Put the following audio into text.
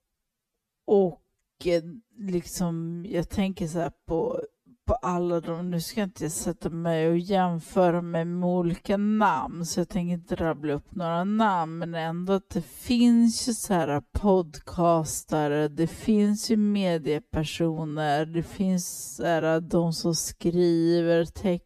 Och liksom, jag tänker så här på, på alla de... Nu ska jag inte sätta mig och jämföra mig med, med olika namn, Så jag tänker inte några namn. upp men ändå att det finns ju så här podcastare, det finns ju mediepersoner, det finns så här de som skriver